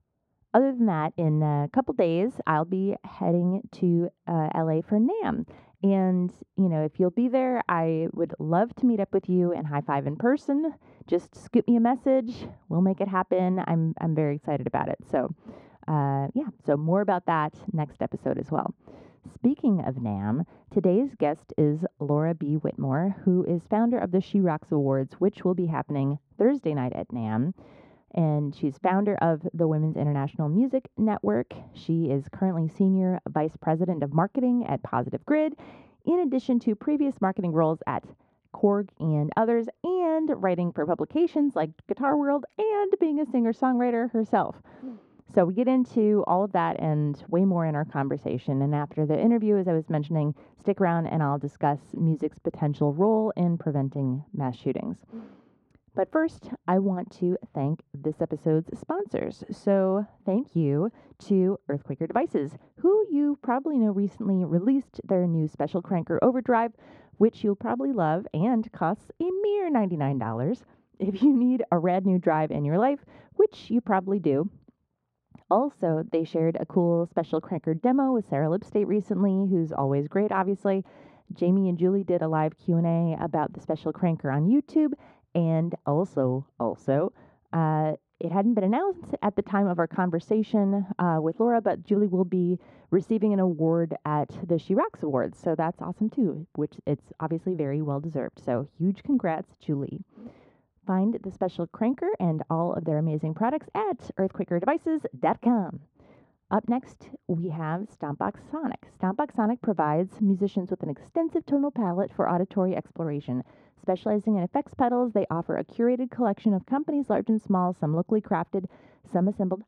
other than that in a couple of days i'll be heading to uh, la for nam and you know if you'll be there i would love to meet up with you and high five in person just scoot me a message we'll make it happen i'm, I'm very excited about it so uh, yeah so more about that next episode as well speaking of nam today's guest is laura b whitmore who is founder of the she rocks awards which will be happening thursday night at nam and she's founder of the Women's International Music Network. She is currently senior vice president of marketing at Positive Grid, in addition to previous marketing roles at Korg and others, and writing for publications like Guitar World, and being a singer songwriter herself. So we get into all of that and way more in our conversation. And after the interview, as I was mentioning, stick around and I'll discuss music's potential role in preventing mass shootings. But first, I want to thank this episode's sponsors. So, thank you to Earthquaker Devices, who you probably know recently released their new Special Cranker Overdrive, which you'll probably love, and costs a mere ninety nine dollars. If you need a rad new drive in your life, which you probably do, also they shared a cool Special Cranker demo with Sarah Lipstate recently, who's always great, obviously. Jamie and Julie did a live Q and A about the Special Cranker on YouTube. And also, also, uh, it hadn't been announced at the time of our conversation uh, with Laura, but Julie will be receiving an award at the She Rocks Awards. So that's awesome, too, which it's obviously very well deserved. So huge congrats, Julie. Find the special cranker and all of their amazing products at EarthQuakerDevices.com. Up next, we have Stompbox Sonic. Stompbox Sonic provides musicians with an extensive tonal palette for auditory exploration. Specializing in effects pedals, they offer a curated collection of companies, large and small, some locally crafted, some assembled